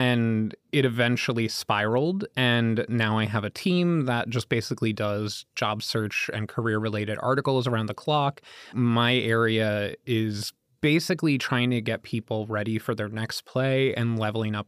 it eventually spiraled, and now I have a team that just basically does job search and career related articles around the clock. My area is Basically, trying to get people ready for their next play and leveling up